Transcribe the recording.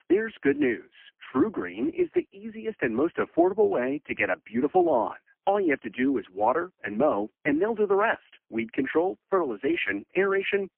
there's good news. True Green is the easiest and most affordable way to get a beautiful lawn. All you have to do is water and mow, and they'll do the rest: weed control, fertilization, aeration,